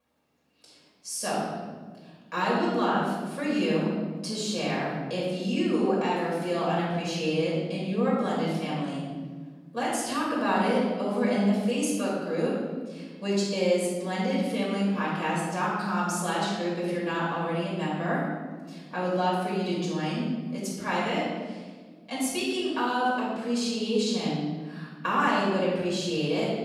So, I would love for you to share if you ever feel unappreciated in your blended family. Let's talk about it over in the Facebook group which is blendedfamilypodcast.com/group if you're not already a member. I would love for you to join. It's private. And speaking of appreciation, I would appreciate it